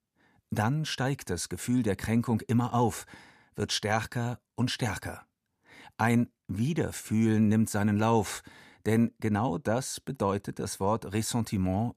Dann steigt das Gefühl der Kränkung immer auf, wird stärker und stärker. Ein Wiederfühlen nimmt seinen Lauf, denn genau das bedeutet das Wort Ressentiment